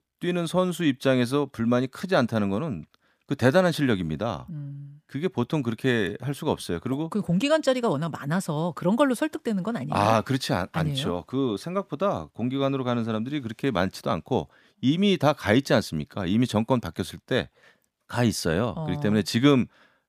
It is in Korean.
뛰는 선수 입장에서 불만이 크지 않다는 것은 그~ 대단한 실력입니다 그게 보통 그렇게 할 수가 없어요 그리고 그 공기관 자리가 워낙 많아서 그런 걸로 설득되는 건 아니에요 아~ 그렇지 않, 아니에요? 않죠 그~ 생각보다 공기관으로 가는 사람들이 그렇게 많지도 않고 이미 다 가있지 않습니까? 이미 정권 바뀌었을 때가 있어요. 어. 그렇기 때문에 지금